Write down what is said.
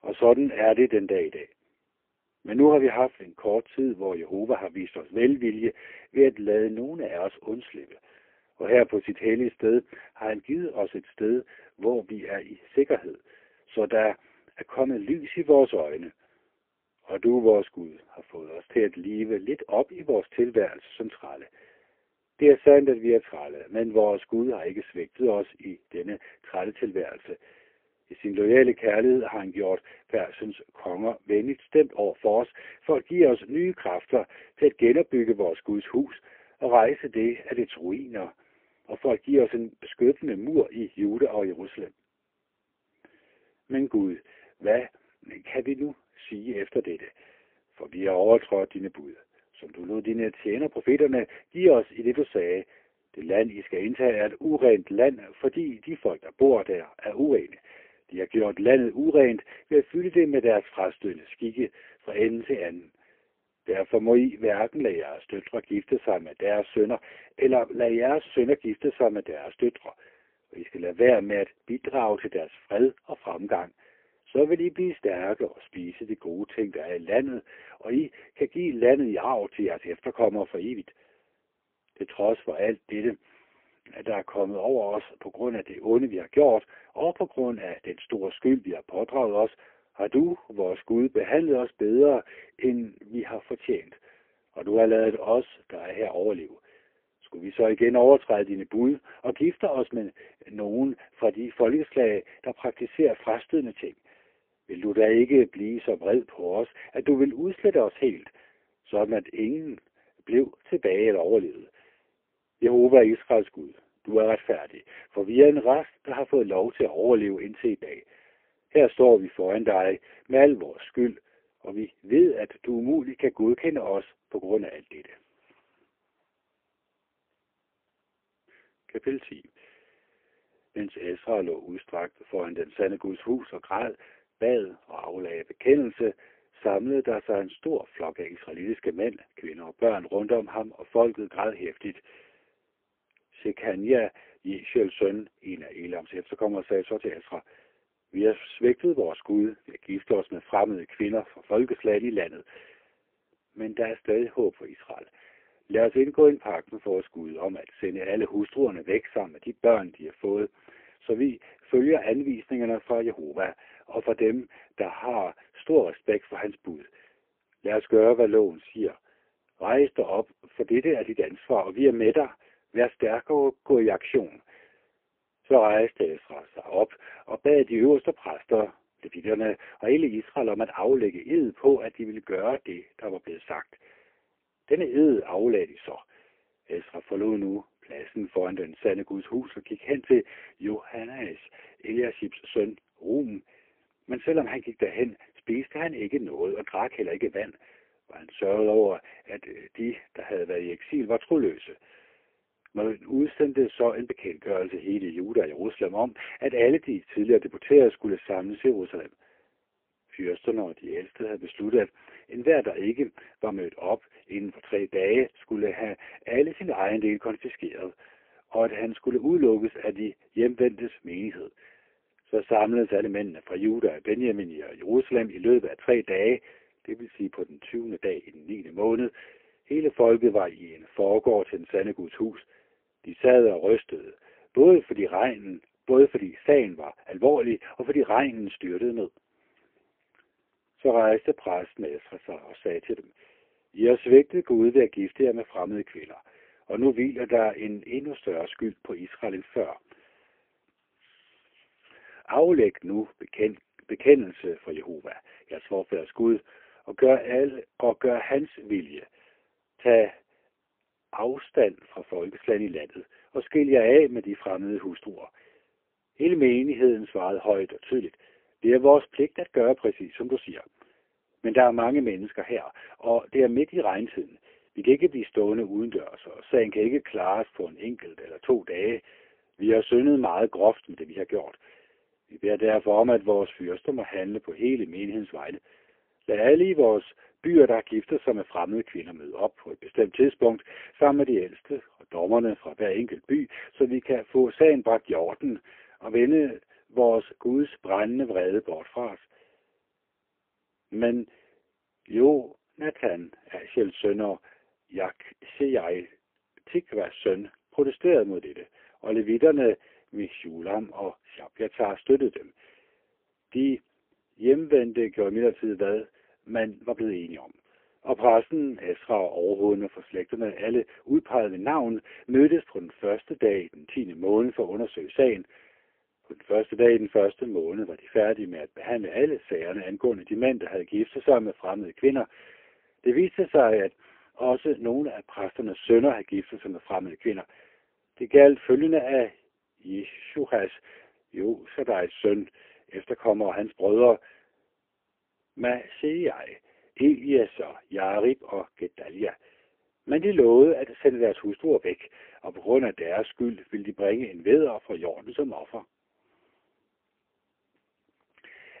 Og sådan er det den dag i dag. Men nu har vi haft en kort tid, hvor Jehova har vist os velvilje ved at lade nogle af os undslippe. Og her på sit hellige sted har han givet os et sted, hvor vi er i sikkerhed, så der er kommet lys i vores øjne. Og du, vores Gud, har fået os til at leve lidt op i vores tilværelse som trælle. Det er sandt, at vi er trælle, men vores Gud har ikke svigtet os i denne tralle tilværelse. I sin lojale kærlighed har han gjort Persens konger venligt stemt over for os, for at give os nye kræfter til at genopbygge vores Guds hus og rejse det af dets ruiner og for at give os en beskyttende mur i Juda og Jerusalem. Men Gud, hvad kan vi nu sige efter dette? For vi har overtrådt dine bud, som du lod dine tjenerprofeterne profeterne give os i det, du sagde. Det land, I skal indtage, er et urent land, fordi de folk, der bor der, er urene. De har gjort landet urent ved at fylde det med deres frastødende skikke fra ende til anden. Derfor må I hverken lade jeres døtre gifte sig med deres sønner, eller lade jeres sønner gifte sig med deres døtre. Og I skal lade være med at bidrage til deres fred og fremgang. Så vil I blive stærke og spise de gode ting, der er i landet, og I kan give landet i arv til jeres efterkommere for evigt. Det er trods for alt dette, der er kommet over os på grund af det onde, vi har gjort, og på grund af den store skyld, vi har pådraget os, har du, vores Gud, behandlet os bedre, end vi har fortjent, og du har lavet os, der er her, overleve. Skulle vi så igen overtræde dine bud og gifte os med nogen fra de folkeslag, der praktiserer frastødende ting? Vil du da ikke blive så vred på os, at du vil udslette os helt, sådan at ingen blev tilbage eller overlevede? Jehova Israels Gud, du er retfærdig, for vi er en rest, der har fået lov til at overleve indtil i dag. Her står vi foran dig med al vores skyld, og vi ved, at du umuligt kan godkende os på grund af alt dette. Kapitel 10 Mens Esra lå udstrakt foran den sande Guds hus og græd, bad og aflagde bekendelse, samlede der sig en stor flok af israelitiske mænd, kvinder og børn rundt om ham, og folket græd hæftigt. Shekhania, Jesuels søn, en af Elams efterkommere, sagde så til Esra, vi har svigtet vores Gud ved at gifte os med fremmede kvinder fra folkeslagen i landet. Men der er stadig håb for Israel. Lad os indgå i en pagt med vores Gud om at sende alle hustruerne væk sammen med de børn, de har fået, så vi følger anvisningerne fra Jehova og fra dem, der har stor respekt for hans bud. Lad os gøre, hvad loven siger. Rejs dig op, for dette er dit ansvar, og vi er med dig. Vær stærkere og gå i aktion. Så rejste Esra sig op og bad de øverste præster, levitterne og hele Israel om at aflægge ed på, at de ville gøre det, der var blevet sagt. Denne ed aflagde de så. Esra forlod nu pladsen foran den sande Guds hus og gik hen til Johannes, Eliashibs søn, Rum. Men selvom han gik derhen, spiste han ikke noget og drak heller ikke vand, hvor han sørgede over, at de, der havde været i eksil, var truløse en udsendte så en bekendtgørelse hele i Juda i Jerusalem om, at alle de tidligere deporterede skulle samles i Jerusalem. Fyrsterne og de ældste havde besluttet, at enhver, der ikke var mødt op inden for tre dage, skulle have alle sine egen del konfiskeret, og at han skulle udlukkes af de hjemvendtes menighed. Så samledes alle mændene fra Juda og Benjamin i Jerusalem i løbet af tre dage, det vil sige på den 20. dag i den 9. måned, Hele folket var i en foregård til en sande Guds hus, de sad og rystede, både fordi regnen, både fordi sagen var alvorlig og fordi regnen styrtede ned. Så rejste præsten Esra sig og sagde til dem, I har svigtet Gud ved at gifte jer med fremmede kvinder, og nu hviler der en endnu større skyld på Israel end før. Aflæg nu bekend- bekendelse for Jehova, jeres forfædres Gud, og gør, alt og gør hans vilje. Tag Afstand fra folkesland i landet og skiljer af med de fremmede hustruer. Hele menigheden svarede højt og tydeligt. Det er vores pligt at gøre præcis, som du siger. Men der er mange mennesker her, og det er midt i regntiden. Vi kan ikke blive stående uden dør, så sagen kan ikke klares på en enkelt eller to dage. Vi har syndet meget groft med det, vi har gjort. Vi beder derfor om, at vores fyrster må handle på hele menighedens vegne. Lad alle i vores byer, der har gifter sig med fremmede kvinder, møde op på et bestemt tidspunkt, sammen med de ældste og dommerne fra hver enkelt by, så vi kan få sagen bragt i orden og vende vores Guds brændende vrede bort fra os. Men jo, Nathan, Asiel søn og Jak Shejai, Tigvas søn, protesterede mod dette, og levitterne Mishulam og Shabjatar støttede dem. De hjemvendte gjorde imidlertid, hvad man var blevet enige om. Og præsten, Asra og overhovedene for slægterne, alle udpeget ved navn, mødtes på den første dag i den 10. måned for at undersøge sagen. På den første dag i den første måned var de færdige med at behandle alle sagerne angående de mænd, der havde giftet sig med fremmede kvinder. Det viste sig, at også nogle af præsternes sønner havde giftet sig med fremmede kvinder. Det galt følgende af Jeshuhas jo, så der er søn, efterkommer hans brødre. Ma, Sejai, Elias og Jarib og Gedalia. Men de lovede at sende deres hustruer væk, og på grund af deres skyld ville de bringe en veder fra jorden som offer.